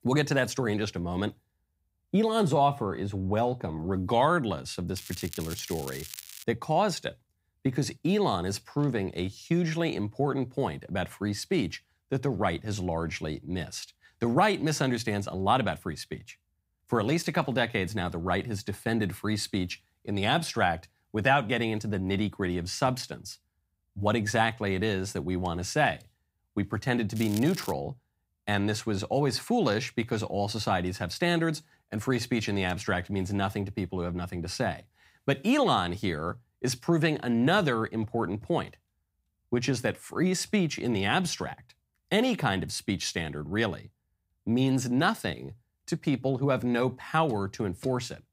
We'll get to that story in just a moment. Elon's offer is welcome, regardless of this particular story that caused it, because Elon is proving a hugely important point about free speech that the right has largely missed. The right misunderstands a lot about free speech. For at least a couple decades now, the right has defended free speech in the abstract without getting into the nitty gritty of substance. What exactly it is that we want to say? We pretended to be neutral, and this was always foolish because all societies have standards, and free speech in the abstract means nothing to people who have nothing to say. But Elon here is proving another important point, which is that free speech in the abstract, any kind of speech standard really, means nothing. To people who have no power to enforce it.